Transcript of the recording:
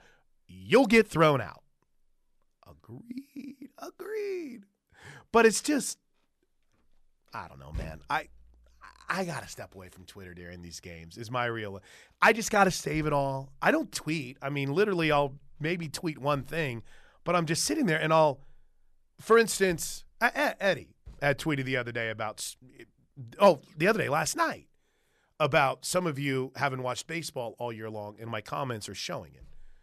you'll get thrown out. Agreed. Agreed. But it's just, I don't know, man. I. I got to step away from Twitter during these games. Is my real. I just got to save it all. I don't tweet. I mean, literally, I'll maybe tweet one thing, but I'm just sitting there and I'll, for instance, Eddie had tweeted the other day about, oh, the other day, last night, about some of you haven't watched baseball all year long and my comments are showing it.